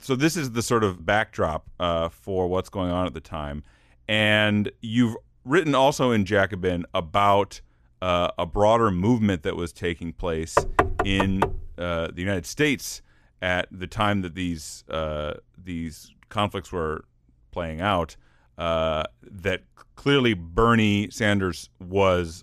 so this is the sort of backdrop uh, for what's going on at the time. and you've written also in jacobin about uh, a broader movement that was taking place in uh, the united states. At the time that these uh, these conflicts were playing out, uh, that clearly Bernie Sanders was